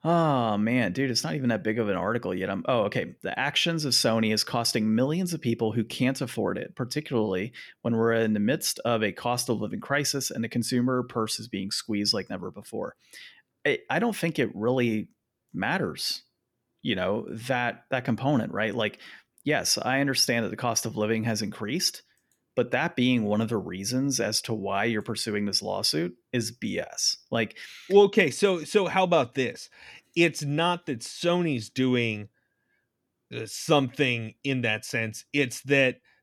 Oh man, dude. It's not even that big of an article yet. I'm oh, okay. The actions of Sony is costing millions of people who can't afford it particularly when we're in the midst of a cost of living crisis and the consumer purse is being squeezed like never before. I, I don't think it really matters you know that that component right like yes i understand that the cost of living has increased but that being one of the reasons as to why you're pursuing this lawsuit is bs like well okay so so how about this it's not that sony's doing something in that sense it's that